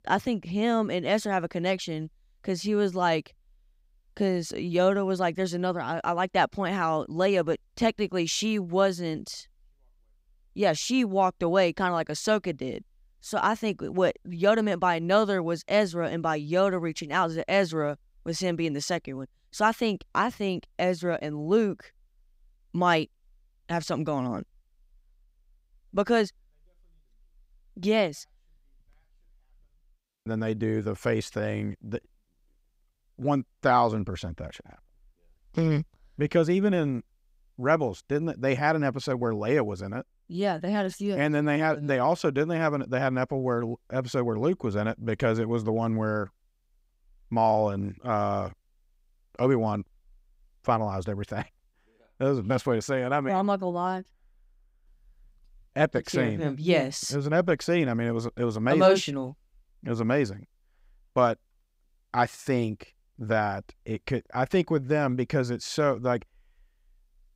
I think him and Ezra have a connection because he was like, because Yoda was like, there's another. I, I like that point how Leia, but technically she wasn't. Yeah, she walked away kind of like Ahsoka did. So I think what Yoda meant by another was Ezra, and by Yoda reaching out to Ezra was him being the second one. So I think I think Ezra and Luke might have something going on because yes, then they do the face thing. One thousand percent that should happen mm-hmm. because even in Rebels, didn't they, they had an episode where Leia was in it? Yeah, they had a And then they had they also didn't they have an they had an episode where episode where Luke was in it because it was the one where Maul and uh Obi Wan finalized everything. That was the best way to say it. I mean well, I'm like alive. Epic Let's scene. Yes. It was an epic scene. I mean it was it was amazing. Emotional. It was amazing. But I think that it could I think with them because it's so like